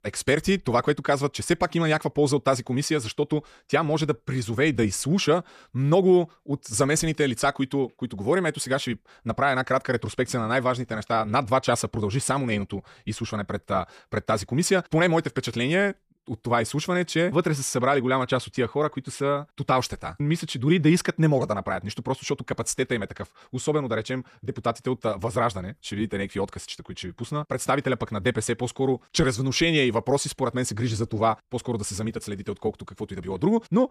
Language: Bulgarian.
експерти, това, което казват, че все пак има някаква полза от тази комисия, защото тя може да призове и да изслуша много... От замесените лица, които, които говорим. Ето сега ще ви направя една кратка ретроспекция на най-важните неща. Над два часа продължи само нейното изслушване пред, пред тази комисия. Поне моите впечатления от това изслушване че вътре са се събрали голяма част от тия хора, които са тотал щета. Мисля, че дори да искат не могат да направят нищо, просто защото капацитета им е такъв. Особено да речем депутатите от а, Възраждане, ще видите някакви отказчета, които ще ви пусна. Представителя пък на ДПС по-скоро чрез внушения и въпроси според мен се грижи за това по-скоро да се замитат следите, отколкото каквото и да било друго. Но